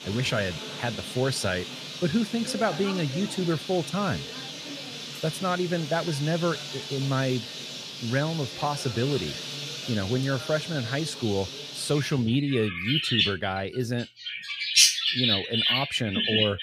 I wish I had had the foresight. But who thinks about being a YouTuber full time? That's not even, that was never in my realm of possibility. You know, when you're a freshman in high school, social media YouTuber guy isn't, you know, an option or,